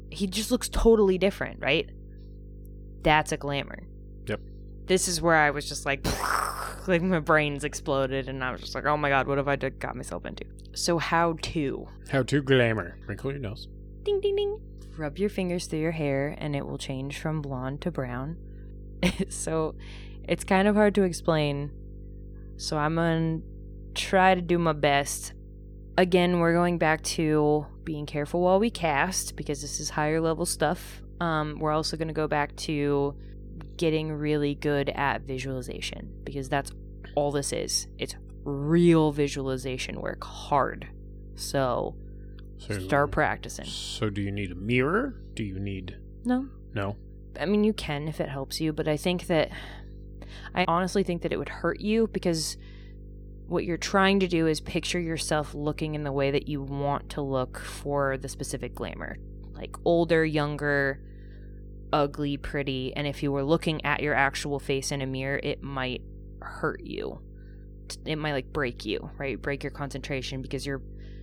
he just looks totally different right that's a glamour yep this is where i was just like like my brain's exploded and i was just like oh my god what have i did? got myself into so how to how to glamour wrinkle your nose ding ding ding rub your fingers through your hair and it will change from blonde to brown. so it's kind of hard to explain so i'm gonna try to do my best again we're going back to being careful while we cast because this is higher level stuff um we're also gonna go back to. Getting really good at visualization because that's all this is. It's real visualization work hard. So, so start practicing. So, do you need a mirror? Do you need. No. No. I mean, you can if it helps you, but I think that I honestly think that it would hurt you because what you're trying to do is picture yourself looking in the way that you want to look for the specific glamour, like older, younger. Ugly, pretty, and if you were looking at your actual face in a mirror, it might hurt you. It might like break you, right? Break your concentration because your